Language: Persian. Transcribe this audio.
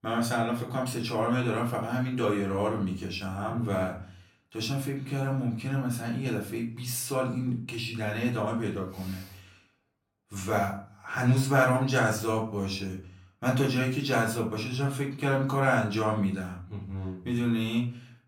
من مثلا الان فکر کنم سه چهار دارم فقط همین دایره ها رو میکشم و داشتم فکر میکردم ممکنه مثلا این یه ای دفعه 20 سال این کشیدنه ادامه پیدا کنه و هنوز برام جذاب باشه من تا جایی که جذاب باشه داشتم فکر می کردم این کار رو انجام میدم میدونی